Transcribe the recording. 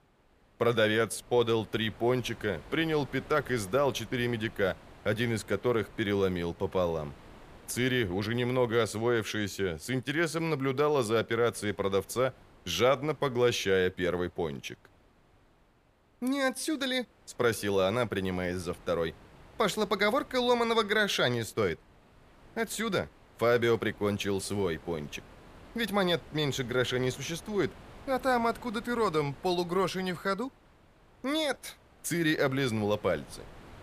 Продавец подал три пончика, принял пятак и сдал четыре медика, один из которых переломил пополам. Цири, уже немного освоившаяся, с интересом наблюдала за операцией продавца, жадно поглощая первый пончик. «Не отсюда ли?» — спросила она, принимаясь за второй. «Пошла поговорка, ломаного гроша не стоит». «Отсюда?» — Фабио прикончил свой пончик. «Ведь монет меньше гроша не существует, а там, откуда ты родом, полугроши не в ходу?» «Нет!» — Цири облизнула пальцы.